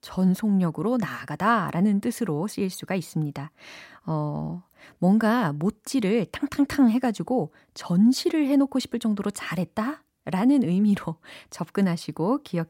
전속력으로 나아가다 라는 뜻으로 쓰일 수가 있습니다. 어, 뭔가 모지를 탕탕탕 해가지고 전시를 해놓고 싶을 정도로 잘했다? 라는 의미로 접근하시고